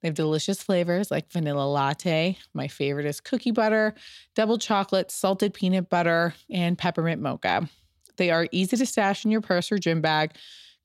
They have delicious flavors like vanilla latte, my favorite is cookie butter, double chocolate, salted peanut butter, and peppermint mocha. They are easy to stash in your purse or gym bag,